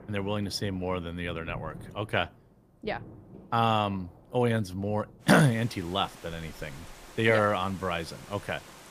and they're willing to say more than the other network okay yeah, um, OAN's more anti-left than anything. They are yeah. on Verizon. Okay,